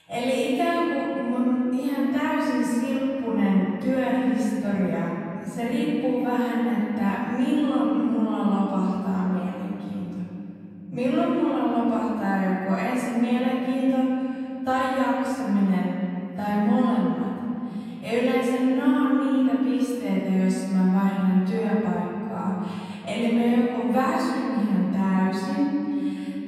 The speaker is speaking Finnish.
Eli ikään kuin mun ihan täysin silppunen työhistoria. Se riippuu vähän, että milloin mulla lopahtaa mielenkiinto. Milloin mulla lopahtaa joko ensi mielenkiinto tai jaksaminen. Tai molemmat. Ja yleensä naan niitä pisteitä, joissa mä vaihdan työpaikkaa. Eli mä joko väsyn ihan täysin,